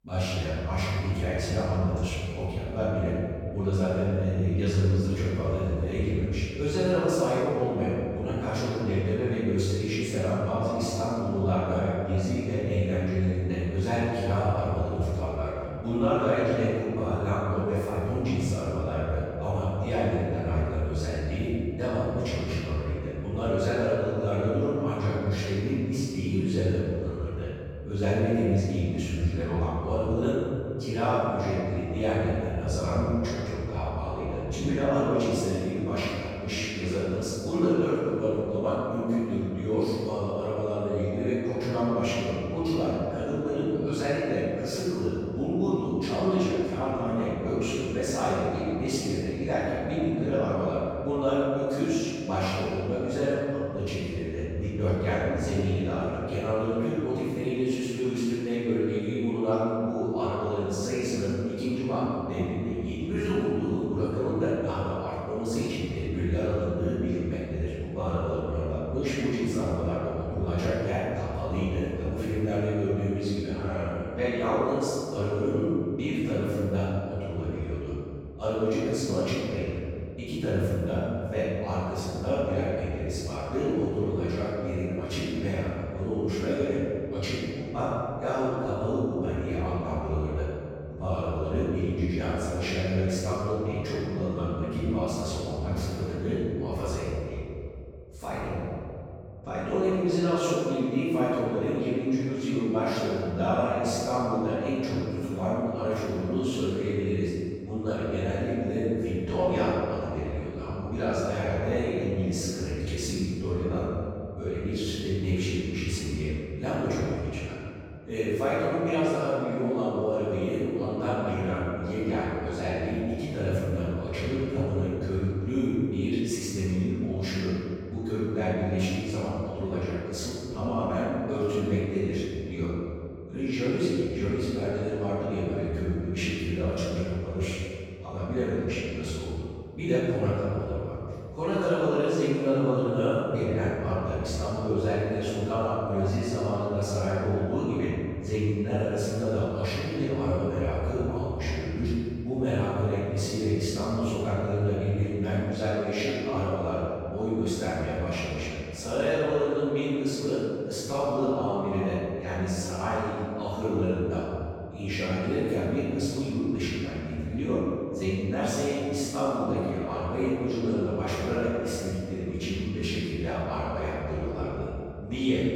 başlayan aşkın hikayesini anlatır. Okuyanlar bile. Burada zaten e, yazarımızda çok fazla detaya girmemiş. Özel araba sahibi olmayan, buna karşılık debdebe ve gösterişi seven bazı İstanbullularda gezi ve eğlencelerinde özel kira arabaları tutarlardı. Bunlar da yine Kupa, Lando ve Fayton cinsi arabalardı. Ama diğerlerinden ayrılan özelliği devamlı çalışmalarıydı. Bunlar özel arabalıklarda durur ancak müşterinin isteği üzerine kullanılırdı. Özel ve temiz giyimli sürücüleri olan bu arabaların kira ücretleri diğerlerine nazaran çok çok daha pahalıydı. Şimdi bir de araba cinsleri diye bir başlık atmış yazarımız. Bunları dört gruba toplamak mümkündür diyor Aa, arabalarla ilgili ve koçudan başlıyor. Koçular kadınların özellikle kısıklı, bulgurlu, çanlıca, kağıthane, göksu vesaire gibi mesirelere giderken bindikleri arabalardı. Bunlar öküz. Başta olmak üzere atla çekilirdi. Dikdörtgen, zemini dar, kenarları Türk motifleriyle süslü üstünde gölgeliği bulunan bu arabaların sayısının 2. Mahmut devrinde 700'ü bulduğu bu rakamın da daha da artmaması için tedbirler alındığı bilinmektedir. Kupa arabalarını anlatmış bu cins arabalarda oturulacak yer kapalıydı. Ha, bu filmlerde gördüğümüz gibi. He. Ve yalnız arabanın bir tarafında oturulabiliyordu. Arabacı kısmı açıktaydı. İki tarafında ve arkasında birer penceresi vardı. Oturulacak yerin açık veya kapalı oluşuna göre açık kupa yahut kapalı kupa diye adlandırılırdı kupa arabaları 1. Cihan Savaşı'na kadar İstanbul'un en çok kullanılan nakil vasıtası olmak sıfatını muhafaza etti. Fayton Fayton hepimizin az çok bildiği faytonların 20. yüzyılın başlarında İstanbul'da en çok tutulan araç olduğunu söyleyebiliriz. Bunlara genellikle Victoria adı veriliyordu. Ha, bu biraz da herhalde İngiliz kraliçesi Victoria'dan böyle bir e, devşirilmiş isim diyelim. Lambda çok ilginç bak. E, Fayton'un biraz daha büyüğü olan bu arabayı ondan ayıran yegane yani özelliği iki tarafından açılır kapanır körüklü bir sisteminin oluşudur. Bu körükler birleştiği zaman oturulacak kısım tamamen örtülmektedir diyor. Jalizi gibi jalizi perdeleri vardır ya böyle körüklü bir şekilde açılır kapanır. Valla bilemedim şimdi nasıl olduğunu. Bir de konak arabaları varmış. Konak arabaları zengin arabalarına verilen addır. İstanbul'da özellikle Sultan Abdülaziz zamanında sarayda olduğu gibi zenginler arasında da aşırı bir araba merakı almış yürümüş. Bu merakın etkisiyle İstanbul sokaklarında birbirinden güzel ve şık arabalar boy göstermeye başlamıştı. Saray arabalarının bir kısmı İstanbul'lu amirede yani saray ahırlarında inşa edilirken bir kısmı yurt dışından getiriliyor. Zenginler İstanbul'daki araba yapıcılarına başvurarak istedikleri biçim ve şekilde araba yaptırıyorlardı. Diye